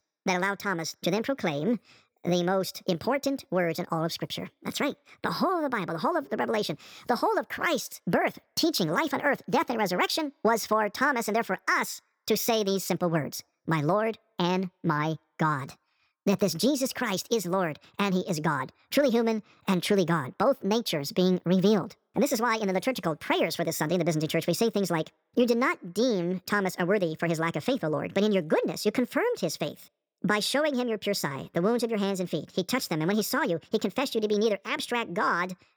that allowed Thomas to then proclaim the most important words in all of Scripture. That's right. The whole of the Bible, the whole of the Revelation, the whole of Christ's birth, teaching, life on earth, death and resurrection was for Thomas and therefore us to say these simple words, My Lord and my God. That this Jesus Christ is Lord and He is God, truly human and truly God, both natures being revealed. And this is why in the liturgical prayers for this Sunday in the Byzantine Church, we say things like You did not deem Thomas a worthy for his lack of faith, O Lord, but in your goodness you confirmed his faith by showing him your pure sigh, the wounds of your hands and feet. He touched them, and when he saw you, he confessed you to be neither abstract God.